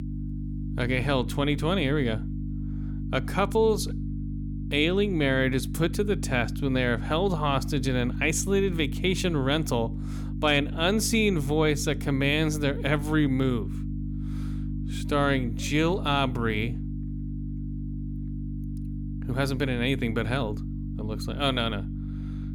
okay held 2020 here we go a couples Ailing marriage is put to the test when they are held hostage in an isolated vacation rental by an unseen voice that commands their every move. Starring Jill Aubrey, who hasn't been in anything but held, it looks like oh no no.